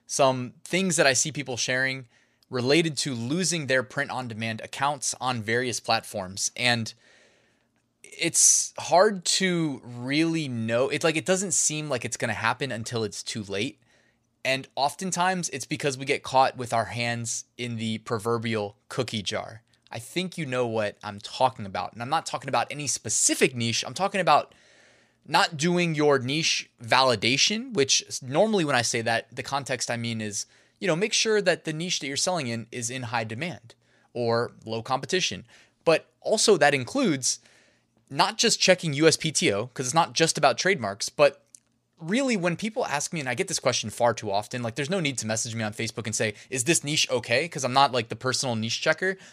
some things that I see people sharing related to losing their print on demand accounts on various platforms. And it's hard to really know, it's like it doesn't seem like it's going to happen until it's too late. And oftentimes it's because we get caught with our hands in the proverbial cookie jar. I think you know what I'm talking about. And I'm not talking about any specific niche. I'm talking about not doing your niche validation, which normally when I say that the context I mean is, you know, make sure that the niche that you're selling in is in high demand or low competition. But also that includes not just checking USPTO because it's not just about trademarks, but Really, when people ask me, and I get this question far too often, like there's no need to message me on Facebook and say, is this niche okay? Because I'm not like the personal niche checker.